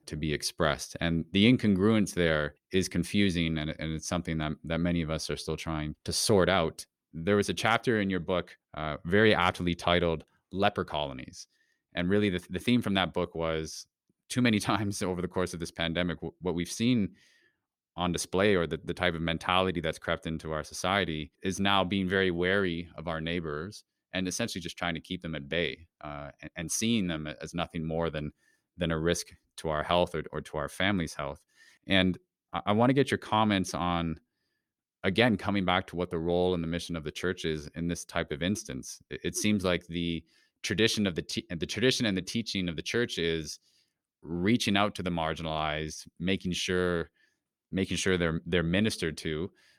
to be expressed and the incongruence there is confusing and, and it's something that that many of us are still trying to sort out there was a chapter in your book uh, very aptly titled leper colonies and really the, th- the theme from that book was too many times over the course of this pandemic w- what we've seen on display, or the, the type of mentality that's crept into our society is now being very wary of our neighbors and essentially just trying to keep them at bay uh, and, and seeing them as nothing more than than a risk to our health or, or to our family's health. And I, I want to get your comments on again coming back to what the role and the mission of the church is in this type of instance. It, it seems like the tradition of the te- the tradition and the teaching of the church is reaching out to the marginalized, making sure making sure they're they're ministered to